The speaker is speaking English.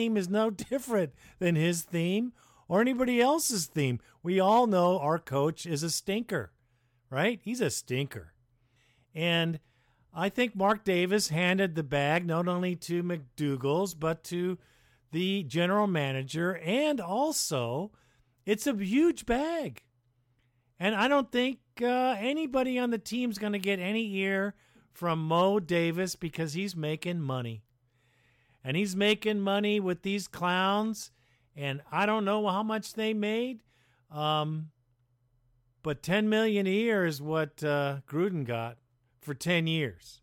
is no different than his theme or anybody else's theme, we all know our coach is a stinker, right? He's a stinker, and I think Mark Davis handed the bag not only to McDougal's but to the general manager. And also, it's a huge bag, and I don't think uh, anybody on the team's going to get any ear. From Mo Davis because he's making money, and he's making money with these clowns, and I don't know how much they made, um, but ten million a year is what uh, Gruden got for ten years.